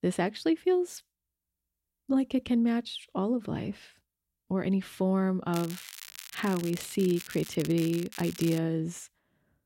this actually feels like it can match all of life or any form of how we see creativity, ideas